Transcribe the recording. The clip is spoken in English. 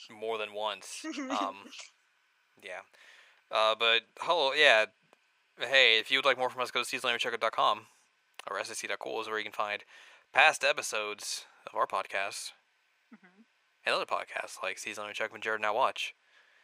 more than once um yeah uh but hello oh, yeah hey if you would like more from us go to seasoncheck.com or ssc.co is where you can find past episodes of our podcast mm-hmm. and other podcasts like season and with jared now watch